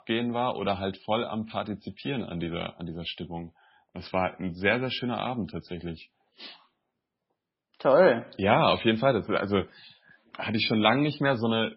war oder halt voll am Partizipieren an dieser, an dieser Stimmung. Es war ein sehr, sehr schöner Abend tatsächlich. Toll. Ja, auf jeden Fall. Das ist also hatte ich schon lange nicht mehr so,